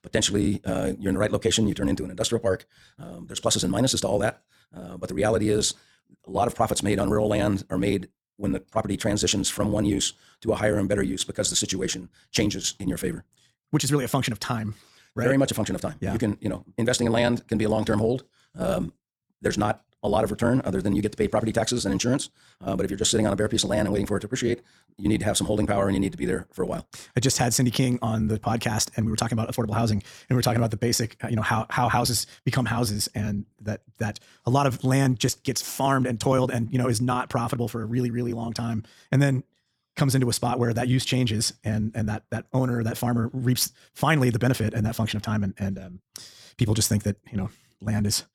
potentially uh, you're in the right location you turn into an industrial park um, there's pluses and minuses to all that uh, but the reality is a lot of profits made on rural land are made when the property transitions from one use to a higher and better use, because the situation changes in your favor. which is really a function of time, right? very much a function of time. Yeah, you can you know investing in land can be a long-term hold. Um, there's not a lot of return other than you get to pay property taxes and insurance. Uh, but if you're just sitting on a bare piece of land and waiting for it to appreciate, you need to have some holding power and you need to be there for a while. I just had Cindy King on the podcast and we were talking about affordable housing and we were talking about the basic uh, you know how how houses become houses and that that a lot of land just gets farmed and toiled and you know is not profitable for a really really long time and then comes into a spot where that use changes, and and that that owner, that farmer reaps finally the benefit, and that function of time, and and um, people just think that you know land is,